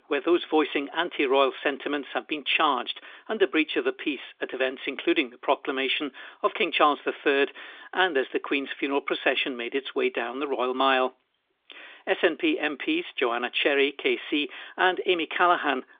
where those voicing anti royal sentiments have been charged under breach of the peace at events including the proclamation of King Charles III and as the Queen's funeral procession made its way down the Royal Mile. SNP MPs Joanna Cherry, KC, and Amy Callahan